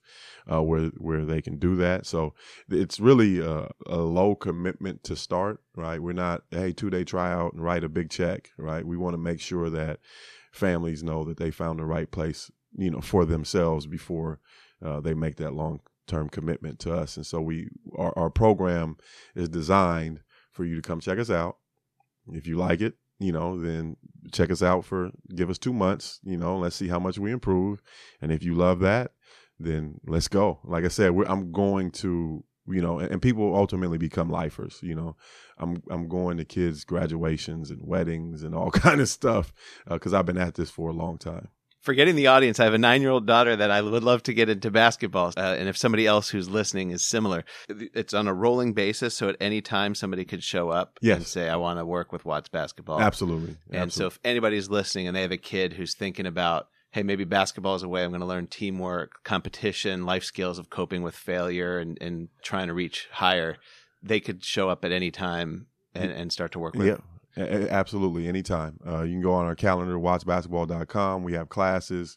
uh, where where they can do that. So it's really a, a low commitment to start, right? We're not hey two day tryout and write a big check, right? We want to make sure that families know that they found the right place, you know, for themselves before uh, they make that long. Term commitment to us, and so we our, our program is designed for you to come check us out. If you like it, you know, then check us out for give us two months. You know, let's see how much we improve. And if you love that, then let's go. Like I said, we're, I'm going to you know, and, and people ultimately become lifers. You know, I'm I'm going to kids' graduations and weddings and all kind of stuff because uh, I've been at this for a long time. Forgetting the audience, I have a nine-year-old daughter that I would love to get into basketball. Uh, and if somebody else who's listening is similar, it's on a rolling basis. So at any time, somebody could show up yes. and say, I want to work with Watts Basketball. Absolutely. And Absolutely. so if anybody's listening and they have a kid who's thinking about, hey, maybe basketball is a way I'm going to learn teamwork, competition, life skills of coping with failure and, and trying to reach higher, they could show up at any time and, and start to work with yeah. them. Absolutely, anytime. Uh, you can go on our calendar watchbasketball.com. We have classes,